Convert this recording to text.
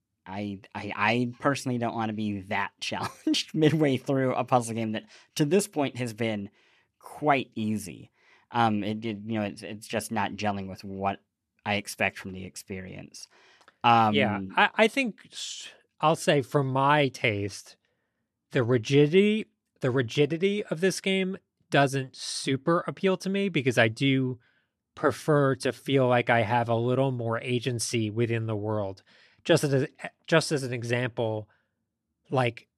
I, I I personally don't want to be that challenged midway through a puzzle game that to this point has been quite easy. Um, it did you know it's, it's just not gelling with what I expect from the experience. Um, yeah, I, I think I'll say for my taste, the rigidity the rigidity of this game doesn't super appeal to me because I do prefer to feel like I have a little more agency within the world. Just as a, just as an example, like